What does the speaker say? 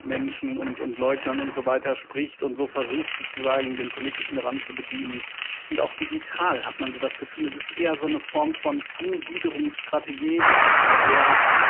Menschen und und Leugnern und so weiter spricht und so versucht sozusagen den politischen Rand zu bedienen und auch digital hat man so das Gefühl es ist eher so eine Form von Anbiederungsstrategie bei der